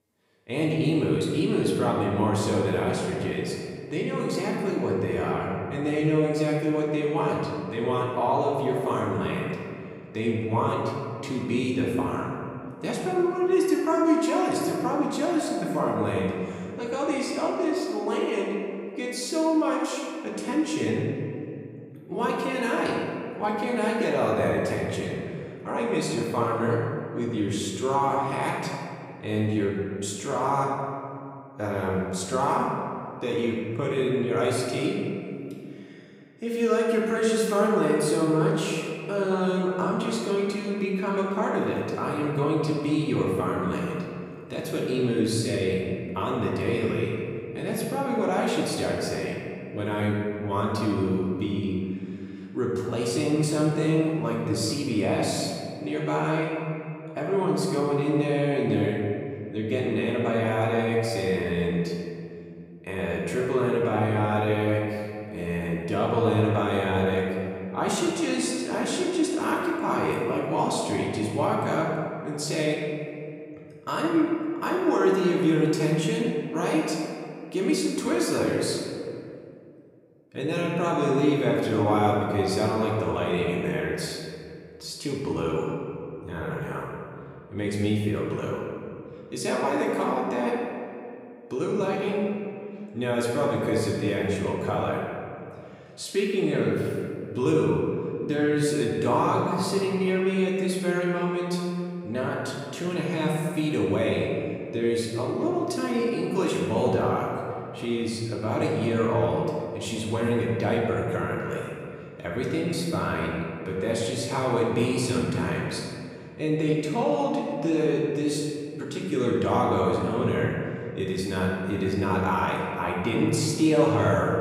And emus, emus probably more so than ostriches. They know exactly what they are and they know exactly what they want. They want all of your farmland. They want to be the farm. That's probably what it is. They're probably jealous. They're probably jealous of the farmland. Like all these all this land gets so much attention. Why can't I? Why can't I get all that attention? All right, Mr. farmer with your straw hat and your straw um, straw that you put in your iced tea. If you like your precious farmland so much, um I'm just going to become a part of it. I am going to be your farmland. That's what emus say on the daily, and that's probably what I should start saying when I want to be replacing something like the CVS nearby. Everyone's going in there and they're they're getting antibiotics and uh, triple antibiotic and double antibiotic. I should just, I should just occupy it like Wall Street. Just walk up and say, "I'm, I'm worthy of your attention, right? Give me some Twizzlers." And then I'd probably leave after a while because I don't like the lighting in there. It's, it's too blue. I don't know. It makes me feel blue. Is that why they call it that? Blue lighting. No, it's probably because of the actual color. Speaking of blue, there's a dog sitting near me at this very moment. Not two and a half feet away, there's a little tiny English bulldog. She's about a year old and she's wearing a diaper currently. Everything's fine, but that's just how it be sometimes. And they told the, this particular doggos owner. It is not it is not I. I didn't steal her.